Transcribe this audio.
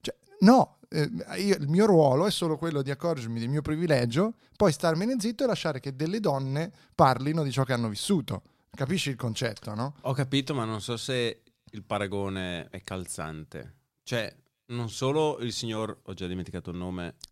Cioè, no! Eh, io, il mio ruolo è solo quello di accorgermi del mio privilegio poi starmene zitto e lasciare che delle donne parlino di ciò che hanno vissuto capisci il concetto no ho capito ma non so se il paragone è calzante cioè non solo il signor ho già dimenticato il nome